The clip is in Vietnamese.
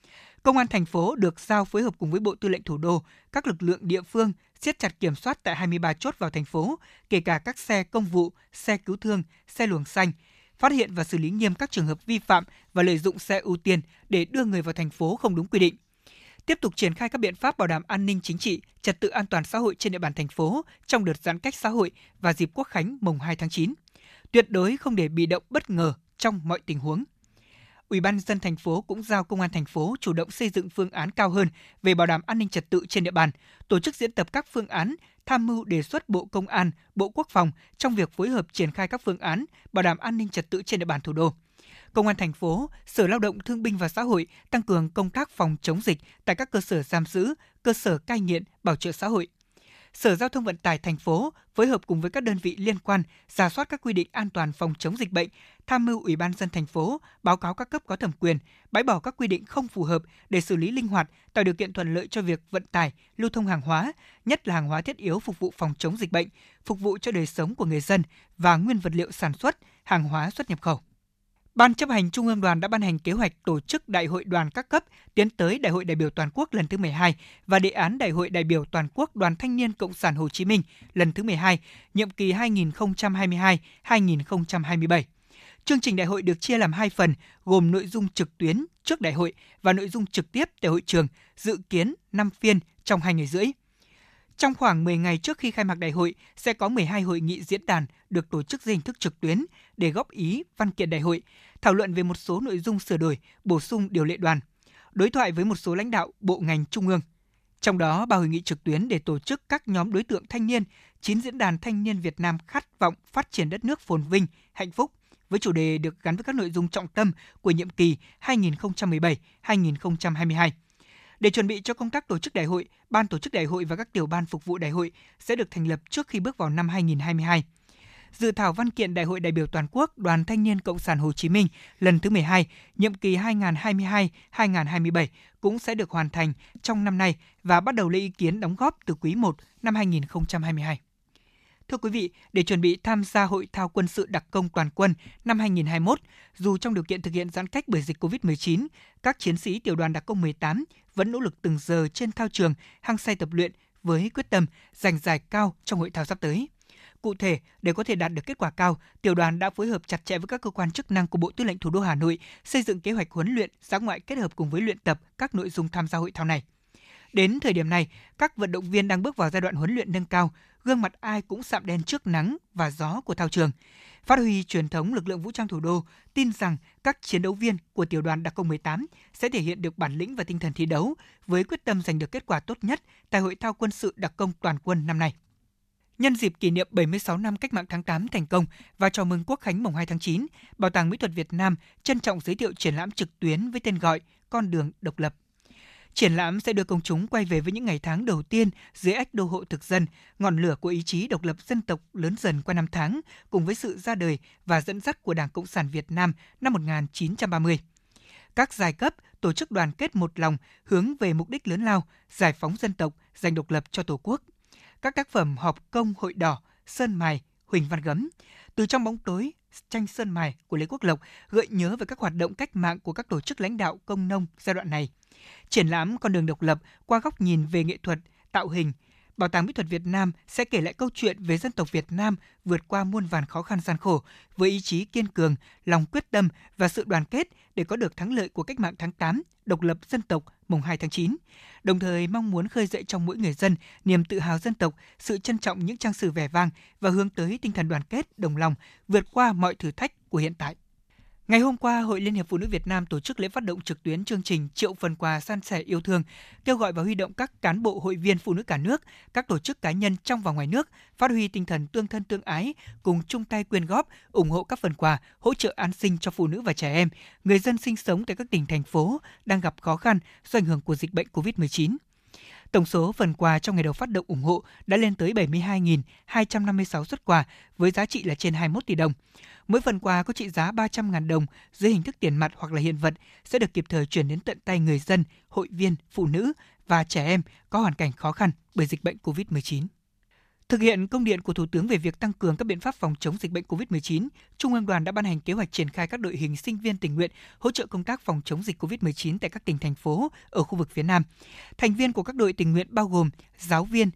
Công an thành phố được giao phối hợp cùng với Bộ Tư lệnh Thủ đô, các lực lượng địa phương siết chặt kiểm soát tại 23 chốt vào thành phố, kể cả các xe công vụ, xe cứu thương, xe luồng xanh, phát hiện và xử lý nghiêm các trường hợp vi phạm và lợi dụng xe ưu tiên để đưa người vào thành phố không đúng quy định. Tiếp tục triển khai các biện pháp bảo đảm an ninh chính trị, trật tự an toàn xã hội trên địa bàn thành phố trong đợt giãn cách xã hội và dịp quốc khánh mùng 2 tháng 9. Tuyệt đối không để bị động bất ngờ trong mọi tình huống ủy ban dân thành phố cũng giao công an thành phố chủ động xây dựng phương án cao hơn về bảo đảm an ninh trật tự trên địa bàn tổ chức diễn tập các phương án tham mưu đề xuất bộ công an bộ quốc phòng trong việc phối hợp triển khai các phương án bảo đảm an ninh trật tự trên địa bàn thủ đô công an thành phố sở lao động thương binh và xã hội tăng cường công tác phòng chống dịch tại các cơ sở giam giữ cơ sở cai nghiện bảo trợ xã hội sở giao thông vận tải thành phố phối hợp cùng với các đơn vị liên quan ra soát các quy định an toàn phòng chống dịch bệnh tham mưu ủy ban dân thành phố báo cáo các cấp có thẩm quyền bãi bỏ các quy định không phù hợp để xử lý linh hoạt tạo điều kiện thuận lợi cho việc vận tải lưu thông hàng hóa nhất là hàng hóa thiết yếu phục vụ phòng chống dịch bệnh phục vụ cho đời sống của người dân và nguyên vật liệu sản xuất hàng hóa xuất nhập khẩu Ban chấp hành Trung ương Đoàn đã ban hành kế hoạch tổ chức đại hội đoàn các cấp tiến tới đại hội đại biểu toàn quốc lần thứ 12 và đề án đại hội đại biểu toàn quốc Đoàn Thanh niên Cộng sản Hồ Chí Minh lần thứ 12, nhiệm kỳ 2022-2027. Chương trình đại hội được chia làm hai phần gồm nội dung trực tuyến trước đại hội và nội dung trực tiếp tại hội trường, dự kiến 5 phiên trong 2 ngày rưỡi. Trong khoảng 10 ngày trước khi khai mạc đại hội, sẽ có 12 hội nghị diễn đàn được tổ chức dưới hình thức trực tuyến để góp ý văn kiện đại hội, thảo luận về một số nội dung sửa đổi, bổ sung điều lệ đoàn, đối thoại với một số lãnh đạo bộ ngành trung ương. Trong đó, ba hội nghị trực tuyến để tổ chức các nhóm đối tượng thanh niên, chín diễn đàn thanh niên Việt Nam khát vọng phát triển đất nước phồn vinh, hạnh phúc với chủ đề được gắn với các nội dung trọng tâm của nhiệm kỳ 2017-2022. Để chuẩn bị cho công tác tổ chức đại hội, ban tổ chức đại hội và các tiểu ban phục vụ đại hội sẽ được thành lập trước khi bước vào năm 2022. Dự thảo văn kiện đại hội đại biểu toàn quốc Đoàn Thanh niên Cộng sản Hồ Chí Minh lần thứ 12, nhiệm kỳ 2022-2027 cũng sẽ được hoàn thành trong năm nay và bắt đầu lấy ý kiến đóng góp từ quý 1 năm 2022. Thưa quý vị, để chuẩn bị tham gia hội thao quân sự đặc công toàn quân năm 2021, dù trong điều kiện thực hiện giãn cách bởi dịch COVID-19, các chiến sĩ tiểu đoàn đặc công 18 vẫn nỗ lực từng giờ trên thao trường hăng say tập luyện với quyết tâm giành giải cao trong hội thao sắp tới. Cụ thể, để có thể đạt được kết quả cao, tiểu đoàn đã phối hợp chặt chẽ với các cơ quan chức năng của Bộ Tư lệnh Thủ đô Hà Nội xây dựng kế hoạch huấn luyện, giã ngoại kết hợp cùng với luyện tập các nội dung tham gia hội thao này. Đến thời điểm này, các vận động viên đang bước vào giai đoạn huấn luyện nâng cao, gương mặt ai cũng sạm đen trước nắng và gió của thao trường. Phát huy truyền thống lực lượng vũ trang thủ đô tin rằng các chiến đấu viên của tiểu đoàn đặc công 18 sẽ thể hiện được bản lĩnh và tinh thần thi đấu với quyết tâm giành được kết quả tốt nhất tại hội thao quân sự đặc công toàn quân năm nay. Nhân dịp kỷ niệm 76 năm cách mạng tháng 8 thành công và chào mừng Quốc khánh mùng 2 tháng 9, Bảo tàng Mỹ thuật Việt Nam trân trọng giới thiệu triển lãm trực tuyến với tên gọi Con đường độc lập. Triển lãm sẽ đưa công chúng quay về với những ngày tháng đầu tiên dưới ách đô hộ thực dân, ngọn lửa của ý chí độc lập dân tộc lớn dần qua năm tháng cùng với sự ra đời và dẫn dắt của Đảng Cộng sản Việt Nam năm 1930. Các giai cấp tổ chức đoàn kết một lòng hướng về mục đích lớn lao, giải phóng dân tộc, giành độc lập cho Tổ quốc. Các tác phẩm họp công hội đỏ, sơn mài, huỳnh văn gấm. Từ trong bóng tối, tranh sơn mài của lê quốc lộc gợi nhớ về các hoạt động cách mạng của các tổ chức lãnh đạo công nông giai đoạn này triển lãm con đường độc lập qua góc nhìn về nghệ thuật tạo hình Bảo tàng Mỹ thuật Việt Nam sẽ kể lại câu chuyện về dân tộc Việt Nam vượt qua muôn vàn khó khăn gian khổ với ý chí kiên cường, lòng quyết tâm và sự đoàn kết để có được thắng lợi của cách mạng tháng 8, độc lập dân tộc mùng 2 tháng 9. Đồng thời mong muốn khơi dậy trong mỗi người dân niềm tự hào dân tộc, sự trân trọng những trang sử vẻ vang và hướng tới tinh thần đoàn kết đồng lòng vượt qua mọi thử thách của hiện tại. Ngày hôm qua, Hội Liên hiệp Phụ nữ Việt Nam tổ chức lễ phát động trực tuyến chương trình "Triệu phần quà san sẻ yêu thương", kêu gọi và huy động các cán bộ hội viên phụ nữ cả nước, các tổ chức cá nhân trong và ngoài nước phát huy tinh thần tương thân tương ái cùng chung tay quyên góp, ủng hộ các phần quà, hỗ trợ an sinh cho phụ nữ và trẻ em, người dân sinh sống tại các tỉnh thành phố đang gặp khó khăn do ảnh hưởng của dịch bệnh Covid-19. Tổng số phần quà trong ngày đầu phát động ủng hộ đã lên tới 72.256 xuất quà với giá trị là trên 21 tỷ đồng. Mỗi phần quà có trị giá 300.000 đồng dưới hình thức tiền mặt hoặc là hiện vật sẽ được kịp thời chuyển đến tận tay người dân, hội viên, phụ nữ và trẻ em có hoàn cảnh khó khăn bởi dịch bệnh COVID-19. Thực hiện công điện của Thủ tướng về việc tăng cường các biện pháp phòng chống dịch bệnh COVID-19, Trung ương đoàn đã ban hành kế hoạch triển khai các đội hình sinh viên tình nguyện hỗ trợ công tác phòng chống dịch COVID-19 tại các tỉnh, thành phố ở khu vực phía Nam. Thành viên của các đội tình nguyện bao gồm giáo viên,